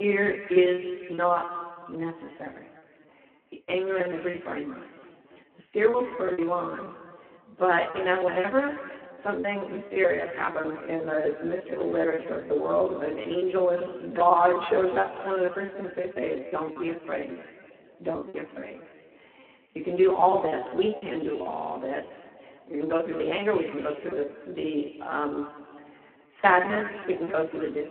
is not necessary. The anger and the grief are enough. The fear will spur you on. But, you know, whenever something mysterious happens in the mystical literature of the world, if an angel or God shows up, one of the first things they say is, Don't be afraid. Don't be afraid. You can do all this. We can do all this. We can go through the anger. We can go through the, the um, sadness. We can go through the